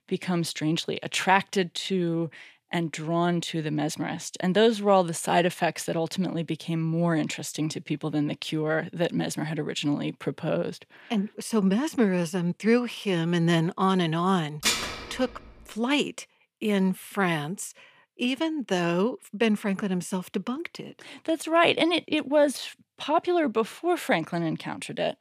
become strangely attracted to and drawn to the mesmerist. And those were all the side effects that ultimately became more interesting to people than the cure that Mesmer had originally proposed. And so, mesmerism through him and then on and on. Took flight in France, even though Ben Franklin himself debunked it. That's right. And it, it was popular before Franklin encountered it.